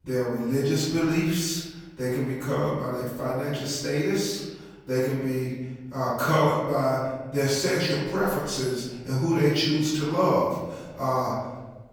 their religious beliefs. They can be colored by their financial status. They can be uh, colored by their sexual preferences and who they choose to love. Uh,